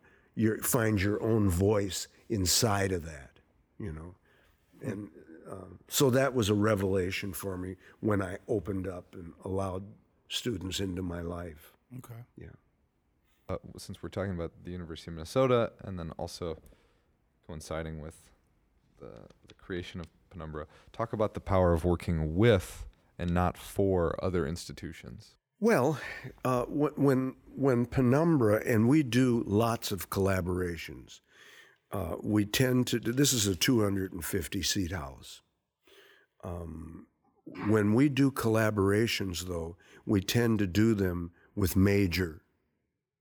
find your own voice inside of that. You know, mm-hmm. and uh, so that was a revelation for me when I opened up and allowed students into my life. Okay. Yeah. Uh, since we're talking about the University of Minnesota and then also coinciding with the, the creation of Penumbra, talk about the power of working with and not for other institutions. Well, uh, when when Penumbra, and we do lots of collaborations, uh, we tend to this is a 250-seat house. Um, when we do collaborations though we tend to do them with major